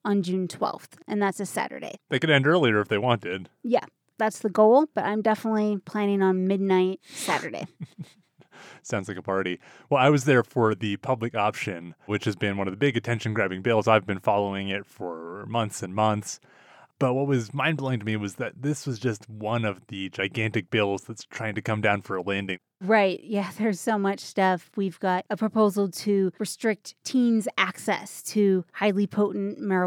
on June 12th, and that's a Saturday. They could end earlier if they wanted. Yeah, that's the goal, but I'm definitely planning on midnight Saturday. Sounds like a party. Well, I was there for the public option, which has been one of the big attention grabbing bills. I've been following it for months and months but what was mind-blowing to me was that this was just one of the gigantic bills that's trying to come down for a landing. right yeah there's so much stuff we've got a proposal to restrict teens access to highly potent